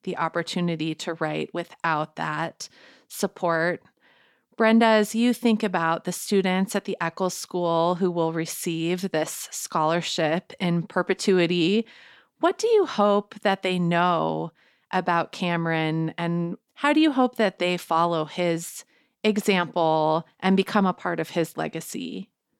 the opportunity to write without that support. Brenda, as you think about the students at the Eccles School who will receive this scholarship in perpetuity, what do you hope that they know? About Cameron, and how do you hope that they follow his example and become a part of his legacy?